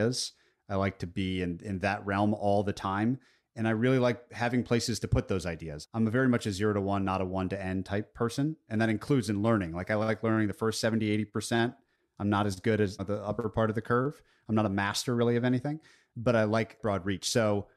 I like to be in, in that realm all the time. And I really like having places to put those ideas. I'm very much a zero to one, not a one to end type person. And that includes in learning. Like I like learning the first 70, 80%. I'm not as good as the upper part of the curve. I'm not a master really of anything, but I like broad reach. So